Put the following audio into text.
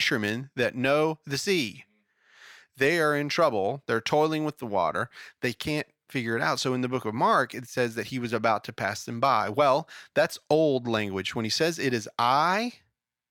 that know the sea. They are in trouble. They're toiling with the water. They can't figure it out. So, in the book of Mark, it says that he was about to pass them by. Well, that's old language. When he says it is I,